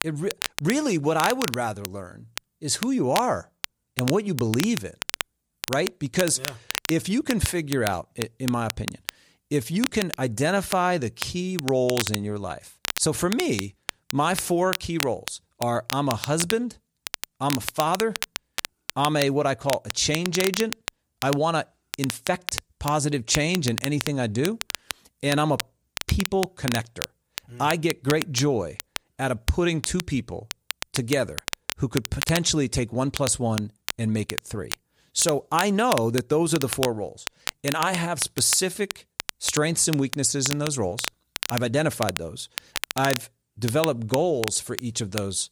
It re- really what i would rather learn is who you are and what you believe in right because yeah. if you can figure out in my opinion if you can identify the key roles in your life so for me my four key roles are i'm a husband i'm a father i'm a what i call a change agent i want to infect positive change in anything i do and i'm a people connector mm. i get great joy out of putting two people together who could potentially take one plus one and make it three. So I know that those are the four roles. and I have specific strengths and weaknesses in those roles. I've identified those. I've developed goals for each of those